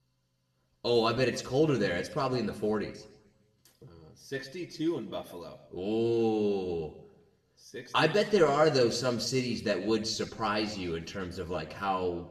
oh i bet it's colder there it's probably in the 40s uh, 62 in buffalo oh 62. i bet there are though some cities that would surprise you in terms of like how